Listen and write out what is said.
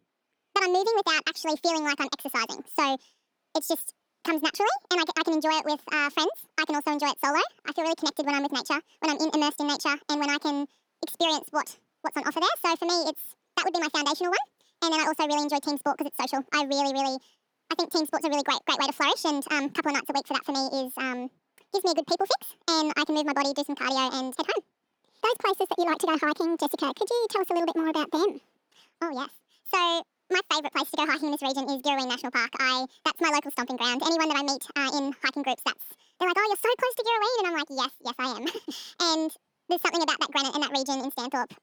that I'm moving without actually feeling like I'm exercising. So it just comes naturally and I, get, I can enjoy it with uh, friends. I can also enjoy it solo. I feel really connected when I'm with nature. When I'm in, immersed in nature and when I can experience what, what's on offer there. So for me, it's that would be my foundational one. And then I also really enjoy team sport because it's social. I really, really, I think team sports are really great great way to flourish. And a um, couple of nights a week for that for me is um, gives me a good people fix, and I can move my body, do some cardio, and head home. Those places that you like to go hiking, Jessica, could you tell us a little bit more about them? Oh yes. So my favourite place to go hiking in this region is Girraween National Park. I that's my local stomping ground. Anyone that I meet uh, in hiking groups, that's they're like, oh, you're so close to Girraween, and I'm like, yes, yes, I am. and there's something about that granite and that region in Stanthorpe.